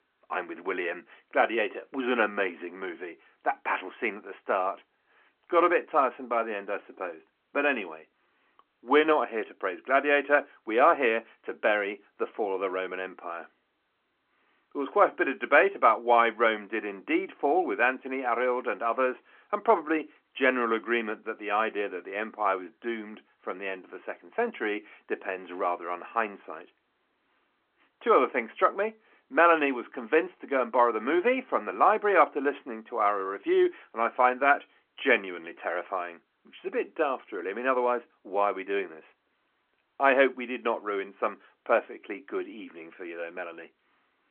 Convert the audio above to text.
I'm with William. Gladiator was an amazing movie. That battle scene at the start... Got a bit tiresome by the end, I suppose. But anyway, we're not here to praise Gladiator, we are here to bury the fall of the Roman Empire. There was quite a bit of debate about why Rome did indeed fall with Antony, Ariod, and others, and probably general agreement that the idea that the Empire was doomed from the end of the second century depends rather on hindsight. Two other things struck me Melanie was convinced to go and borrow the movie from the library after listening to our review, and I find that. Genuinely terrifying, which is a bit daft, really. I mean otherwise why are we doing this? I hope we did not ruin some perfectly good evening for you though, Melanie.